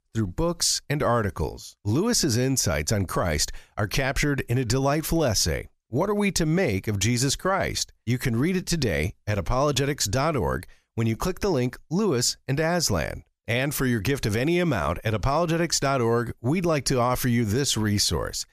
Through books and articles. Lewis's insights on Christ are captured in a delightful essay, What Are We to Make of Jesus Christ? You can read it today at apologetics.org when you click the link Lewis and Aslan. And for your gift of any amount at apologetics.org, we'd like to offer you this resource.